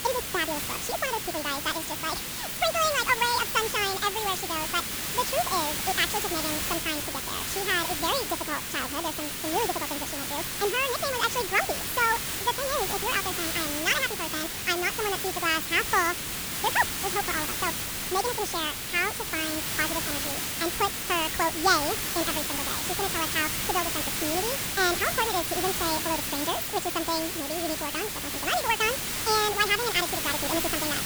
It is a fabulous book. She is one of those people you guys that is just like sprinkling like a ray of sunshine everywhere she goes, but the truth is, it actually took Megan some time to get there. She had a very difficult childhood. There's some some really difficult things that she went through, and her nickname was actually Grumpy. So, the thing is, if you're out there saying I am not a happy person, I'm not someone that sees the glass half full, there's hope. There's hope for all of us. So, Megan is going to share how to find positive energy and put her quote, "Yay," In every single day, she's gonna tell us how to build a sense of community and how important it is to even say hello to strangers, which is something maybe you need to work on. It's definitely something I need to work on. And why having an attitude of gratitude, and this is something that.